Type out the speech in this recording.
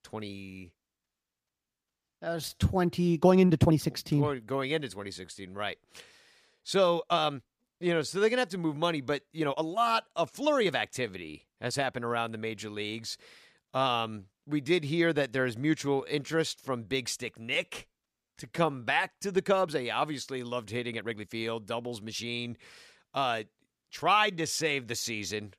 20, that was 20 going into 2016, going into 2016, right? So, um, you know, so they're gonna have to move money, but you know, a lot of flurry of activity has happened around the major leagues. Um, we did hear that there's mutual interest from Big Stick Nick. To come back to the Cubs... They obviously loved hitting at Wrigley Field... Doubles machine... Uh Tried to save the season...